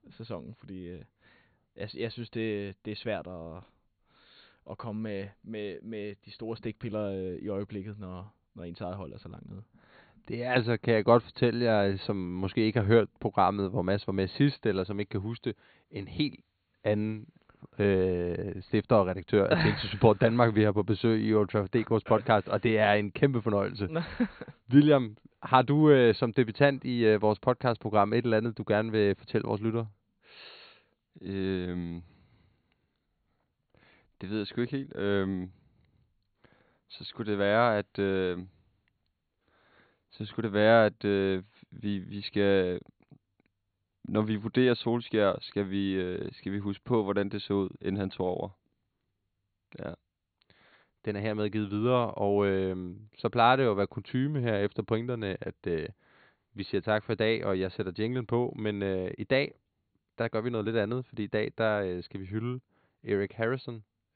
sæsonen, fordi øh, jeg jeg synes det det er svært at at komme med med med de store stikpiller øh, i øjeblikket, når når ens eget hold holder så langt nede. Det er altså kan jeg godt fortælle jer, som måske ikke har hørt programmet, hvor masser var med sidst eller som ikke kan huske det, en helt anden Øh, stifter og redaktør af tænke til support Danmark, vi har på besøg i Old D.K.'s podcast, og det er en kæmpe fornøjelse. William, har du øh, som debutant i øh, vores podcastprogram et eller andet, du gerne vil fortælle vores lyttere? Øhm. Det ved jeg sgu ikke helt. Øhm. Så skulle det være, at øh. så skulle det være, at øh, vi vi skal... Når vi vurderer Solskjær, skal vi, skal vi huske på, hvordan det så ud, inden han tog over. Ja. Den er hermed givet videre, og øh, så plejer det jo at være kutume her efter pointerne, at øh, vi siger tak for i dag, og jeg sætter jinglen på. Men øh, i dag, der gør vi noget lidt andet, fordi i dag, der øh, skal vi hylde Eric Harrison,